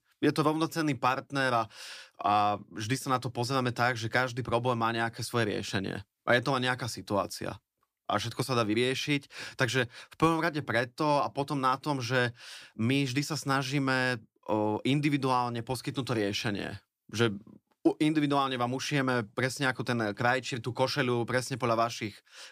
Je to rovnocenný partner a, a vždy sa na to pozeráme tak, že každý problém má nejaké svoje riešenie. A je to len nejaká situácia. A všetko sa dá vyriešiť. Takže v prvom rade preto a potom na tom, že my vždy sa snažíme individuálne poskytnúť to riešenie. Že individuálne vám ušijeme presne ako ten krajčír, tú košelu presne podľa vašich